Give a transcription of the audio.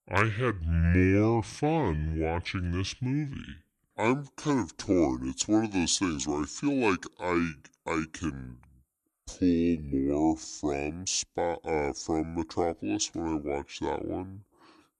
I had more fun watching this movie. I'm kind of torn. It's one of those things where I feel like I, I can pull more from spa, uh, from metropolis when i watch that one